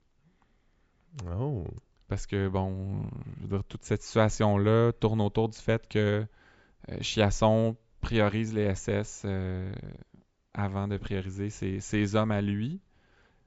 Oh. Parce que, bon, je veux dire, toute cette situation-là tourne autour du fait que euh, Chiasson priorise les SS euh, avant de prioriser ses, ses hommes à lui.